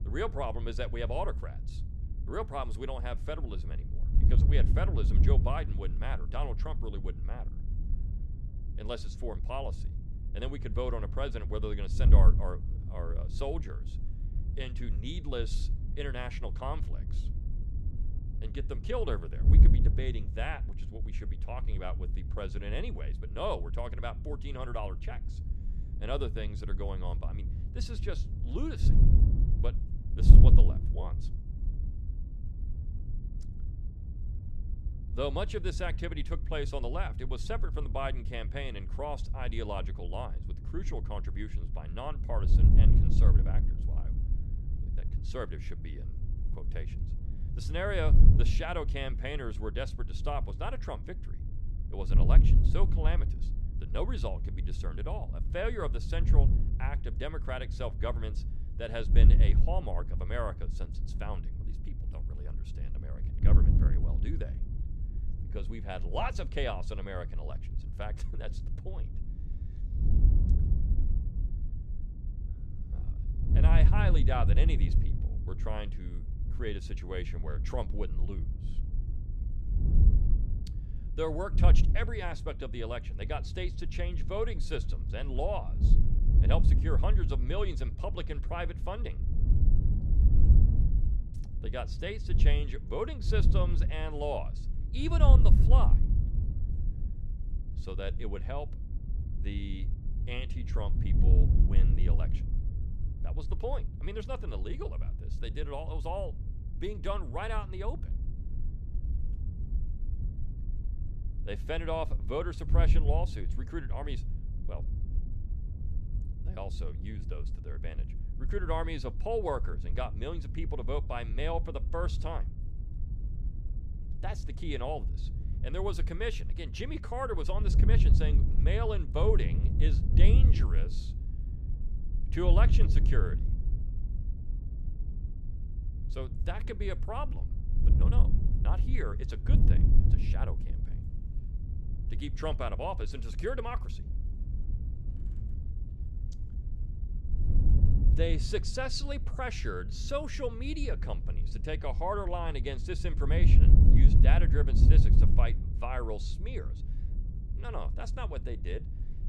the real problem is that we have autocrats the real problem is we don't have federalism anymore because if we had federalism, Joe Biden wouldn't matter. Donald Trump really wouldn't matter unless it's foreign policy. And then we could vote on a president whether they're going to send our, our, our uh, soldiers into needless international conflicts and get them killed over there. We could be debating that, which is what we should be talking about with the president, anyways. But no, we're talking about $1,400 checks and other things that are going on. But, I mean, this is just lunacy, but this is what the left wants. Though much of this activity took place on the left, it was separate from the Biden campaign and crossed ideological lines with crucial contributions by nonpartisan and conservative actors. Well, I think that conservative should be in quotations. The scenario the shadow campaigners were desperate to stop was not a Trump victory. It was an election so calamitous that no result could be discerned at all, a failure of the central act of democratic self governance that has been a hallmark of America since its founding. Well, these people don't really understand American government very well, do they? Because we've had lots of chaos in American elections. In fact, that's the point. Uh, and I highly doubt that any of these people were trying to create a situation where Trump wouldn't lose. Their work touched every aspect of the election. They got states to change voting systems and laws and help secure hundreds of millions in public and private funding. They got states to change voting systems and laws. Even on the fly, so that it would help the anti Trump people win the election. That was the point. I mean, there's nothing illegal about this. They did it all, it was all being done right out in the open. They fended off voter suppression lawsuits, recruited armies, well, they also used those to their advantage, recruited armies of poll workers, and got millions of people to vote by mail for the first time. That's the key in all of this. And there was a commission. Again, Jimmy Carter was on this commission saying mail in voting is dangerous to election security. So that could be a problem. But no, no, not here. It's a good thing. It's a shadow campaign to keep Trump out of office and to secure democracy. They successfully pressured social media companies to take a harder line against disinformation and use data-driven statistics to fight viral smears. No, no, that's not what they did.